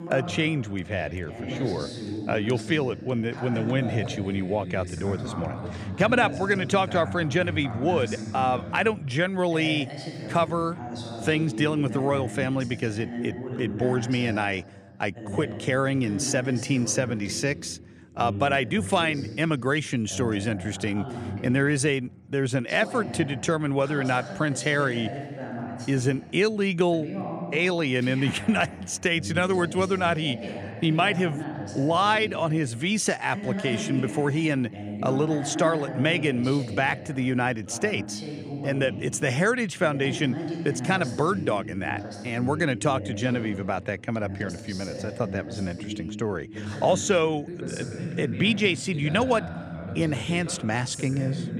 uh, change we've had here for sure. Uh, you'll feel it when the when the wind hits you when you walk out the door this morning. Coming up, we're going to talk to our friend Genevieve Wood. Uh, I don't generally cover things dealing with the royal family because it it, it bores me and I I quit caring in 1776. Uh, but I do find immigration stories interesting, and there is a there's an effort to determine whether or not Prince Harry. Is an illegal alien in the United States. In other words, whether or not he he might have lied on his visa application before he and a little starlet Megan moved back to the United States, and that it's the Heritage Foundation that's kind of bird dogging that. And we're going to talk to Genevieve about that coming up here in a few minutes. I thought that was an interesting story. Also, at BJC, do you know what enhanced masking is,